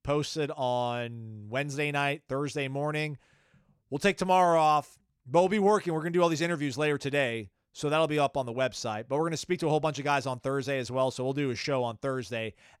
posted on wednesday night thursday morning We'll take tomorrow off, but we'll be working. We're gonna do all these interviews later today, so that'll be up on the website. But we're gonna to speak to a whole bunch of guys on Thursday as well. So we'll do a show on Thursday